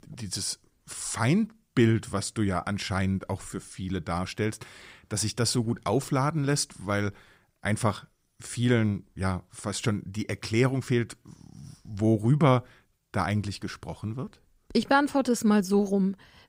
dieses Feindbild, was du ja anscheinend auch für viele darstellst, dass sich das so gut aufladen lässt, weil einfach vielen ja fast schon die Erklärung fehlt, worüber da eigentlich gesprochen wird? Ich beantworte es mal so rum.